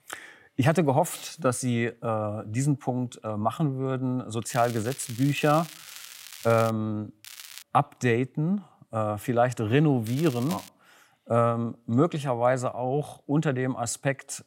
Ich hatte gehofft, dass Sie äh, diesen Punkt äh, machen würden, Sozialgesetzbücher, ähm, updaten, äh, vielleicht renovieren, oh. ähm, möglicherweise auch unter dem Aspekt,